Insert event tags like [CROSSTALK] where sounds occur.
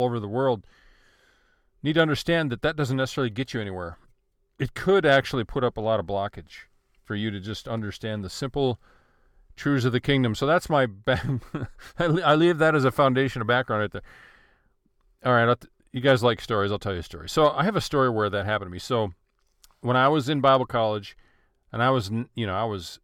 over the world, need to understand that that doesn't necessarily get you anywhere it could actually put up a lot of blockage for you to just understand the simple truths of the kingdom. So that's my, back- [LAUGHS] I leave that as a foundation of background right there. All right. Th- you guys like stories. I'll tell you a story. So I have a story where that happened to me. So when I was in Bible college and I was, you know, I was